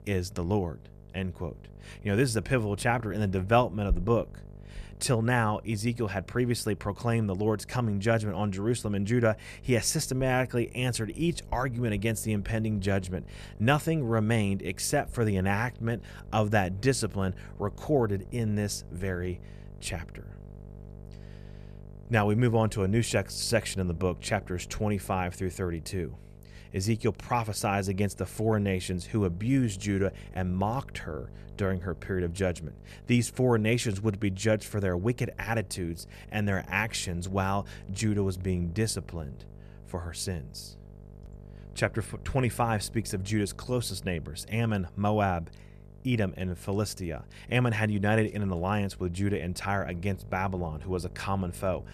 is the Lord End quote. You know this is a pivotal chapter in the development of the book. Till now, Ezekiel had previously proclaimed the Lord's coming judgment on Jerusalem and Judah. He has systematically answered each argument against the impending judgment. Nothing remained except for the enactment of that discipline recorded in this very chapter. Now we move on to a new section in the book, chapters 25 through 32 ezekiel prophesies against the four nations who abused judah and mocked her during her period of judgment these four nations would be judged for their wicked attitudes and their actions while judah was being disciplined for her sins chapter 25 speaks of judah's closest neighbors ammon moab edom and philistia ammon had united in an alliance with judah and tyre against babylon who was a common foe